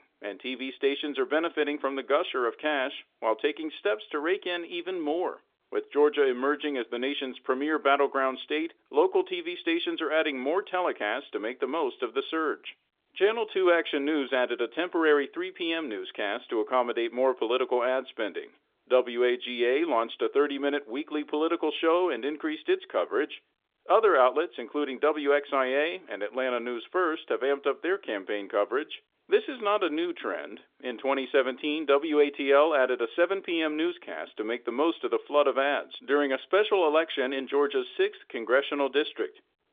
and tv stations are benefiting from the gusher of cash while taking steps to rake in even more with georgia emerging as the nation's premier battleground state local tv stations are adding more telecasts to make the most of the surge channel 2 action news added a temporary 3 p.m newscast to accommodate more political ad spending WAGA launched a 30 minute weekly political show and increased its coverage. Other outlets, including WXIA and Atlanta News First, have amped up their campaign coverage. This is not a new trend. In 2017, WATL added a 7 p.m. newscast to make the most of the flood of ads during a special election in Georgia's 6th congressional district.